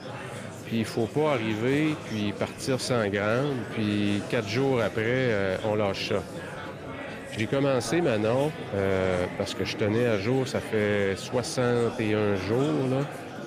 Puis il ne faut pas arriver, puis partir sans grammes, puis quatre jours après, euh, on lâche ça. J'ai commencé maintenant parce que je tenais à jour, ça fait 61 jours,